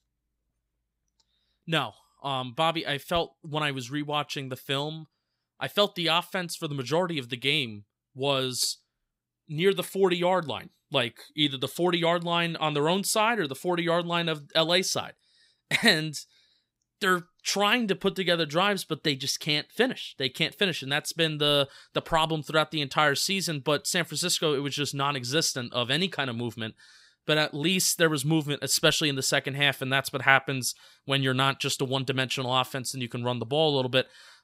No, um, Bobby. I felt when I was rewatching the film, I felt the offense for the majority of the game was near the forty yard line like either the 40-yard line on their own side or the 40-yard line of LA side. And they're trying to put together drives but they just can't finish. They can't finish and that's been the the problem throughout the entire season but San Francisco it was just non-existent of any kind of movement. But at least there was movement especially in the second half and that's what happens when you're not just a one-dimensional offense and you can run the ball a little bit.